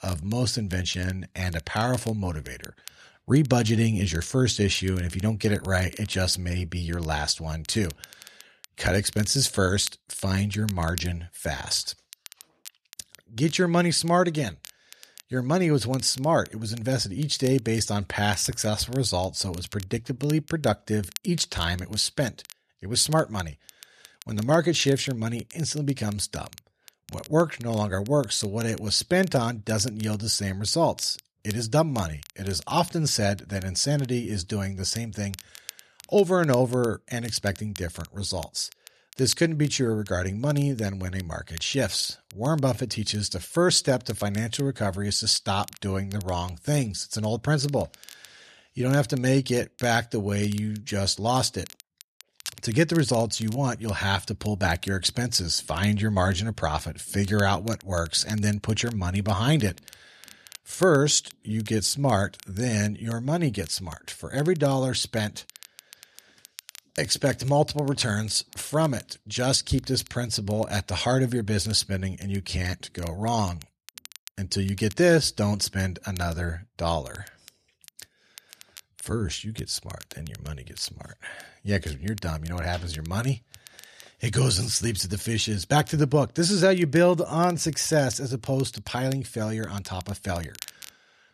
of most invention and a powerful motivator. Re budgeting is your first issue, and if you don't get it right, it just may be your last one, too. Cut expenses first, find your margin fast. Get your money smart again. Your money was once smart. It was invested each day based on past successful results, so it was predictably productive each time it was spent. It was smart money. When the market shifts, your money instantly becomes dumb. What worked no longer works, so what it was spent on doesn't yield the same results it is dumb money it is often said that insanity is doing the same thing over and over and expecting different results this couldn't be truer regarding money than when a market shifts warren buffett teaches the first step to financial recovery is to stop doing the wrong things it's an old principle you don't have to make it back the way you just lost it to get the results you want you'll have to pull back your expenses find your margin of profit figure out what works and then put your money behind it. First you get smart then your money gets smart. For every dollar spent expect multiple returns from it. Just keep this principle at the heart of your business spending and you can't go wrong. Until you get this don't spend another dollar. First you get smart then your money gets smart. Yeah cuz when you're dumb you know what happens to your money it goes and sleeps at the fishes. Back to the book. This is how you build on success as opposed to piling failure on top of failure.